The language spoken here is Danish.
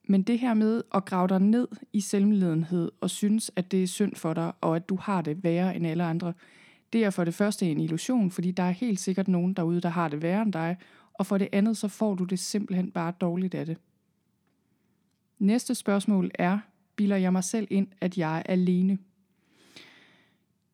Men det her med at grave dig ned i selvmedledenhed og synes, at det er synd for dig, og at du har det værre end alle andre, det er for det første en illusion, fordi der er helt sikkert nogen derude, der har det værre end dig, og for det andet, så får du det simpelthen bare dårligt af det. Næste spørgsmål er, bilder jeg mig selv ind, at jeg er alene